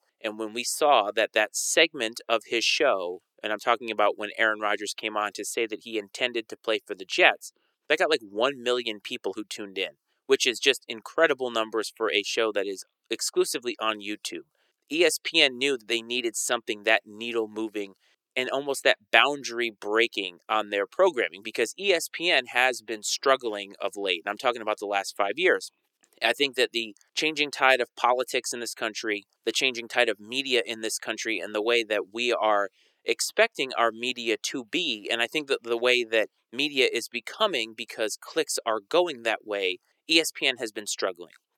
and when we saw that that segment of his show and I'm talking about when Aaron Rodgers came on to say that he intended to play for the Jets that got like 1 million people who tuned in which is just incredible numbers for a show that is exclusively on YouTube ESPN knew that they needed something that needle moving and almost that boundary breaking on their programming because ESPN has been struggling of late. And I'm talking about the last five years. I think that the changing tide of politics in this country, the changing tide of media in this country, and the way that we are expecting our media to be, and I think that the way that media is becoming because clicks are going that way, ESPN has been struggling.